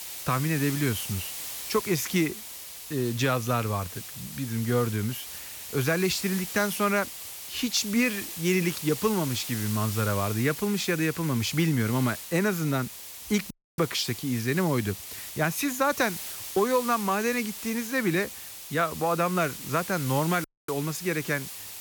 tahmin edebiliyorsunuz. Çok eski cihazlar vardı bizim gördüğümüz. Özelleştirildikten sonra Hiçbir yenilik yapılmamış gibi bir manzara vardı. Yapılmış ya da yapılmamış bilmiyorum ama en azından ilk bakıştaki izlenim oydu. Yani siz zaten o yoldan madene gittiğinizde bile ya bu adamlar zaten normal olması gereken